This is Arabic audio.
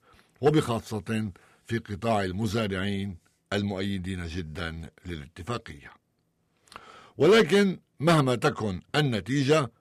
وبخاصه في قطاع المزارعين المؤيدين جدا للاتفاقيه. ولكن مهما تكن النتيجه